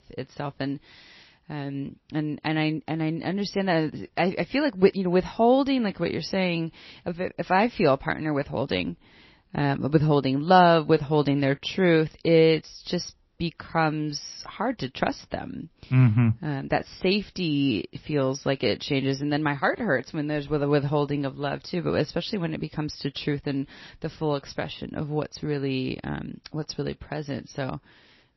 itself, and um and and i and I understand that I, I feel like with you know withholding like what you're saying if if I feel a partner withholding um withholding love withholding their truth it's just becomes hard to trust them mm-hmm. um, that safety feels like it changes, and then my heart hurts when there's with a withholding of love too but especially when it becomes to truth and the full expression of what's really um what's really present so